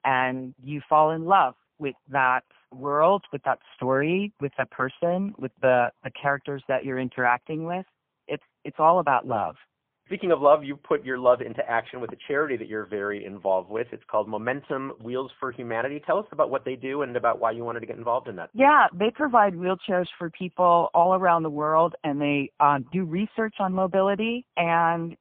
and you fall in love with that world, with that story, with the person, with the, the characters that you're interacting with. It's, it's all about love. Speaking of love, you've put your love into action with a charity that you're very involved with. It's called Momentum Wheels for Humanity. Tell us about what they do and about why you wanted to get involved in that. Yeah, they provide wheelchairs for people all around the world, and they uh, do research on mobility and